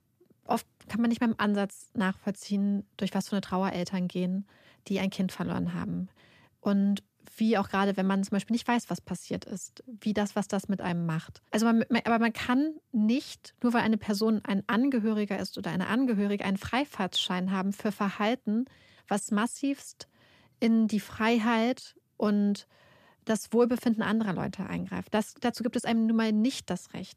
oft kann man nicht beim Ansatz nachvollziehen, durch was für eine Trauereltern gehen, die ein Kind verloren haben und wie auch gerade, wenn man zum Beispiel nicht weiß, was passiert ist, wie das, was das mit einem macht. Also man, man, aber man kann nicht nur weil eine Person ein Angehöriger ist oder eine Angehörige einen Freifahrtsschein haben für Verhalten, was massivst in die Freiheit und das Wohlbefinden anderer Leute eingreift. Das, dazu gibt es einem nun mal nicht das